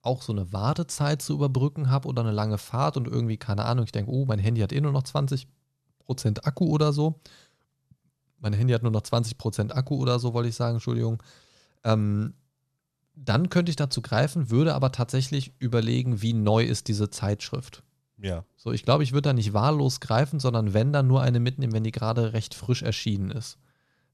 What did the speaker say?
auch so eine Wartezeit zu überbrücken habe oder eine lange Fahrt und irgendwie keine Ahnung, ich denke, oh, mein Handy hat eh nur noch 20. Akku oder so. Mein Handy hat nur noch 20% Akku oder so, wollte ich sagen, Entschuldigung. Ähm, dann könnte ich dazu greifen, würde aber tatsächlich überlegen, wie neu ist diese Zeitschrift. Ja. So, ich glaube, ich würde da nicht wahllos greifen, sondern wenn dann nur eine mitnehmen, wenn die gerade recht frisch erschienen ist.